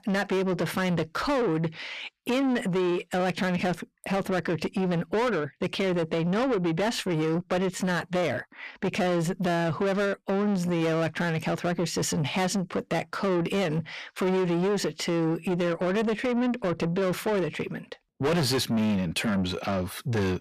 not be able to find the code in the electronic health, health record to even order the care that they know would be best for you, but it's not there because the whoever owns the electronic health record system hasn't put that code in for you to use it to either order the treatment or to bill for the treatment. What does this mean in terms of the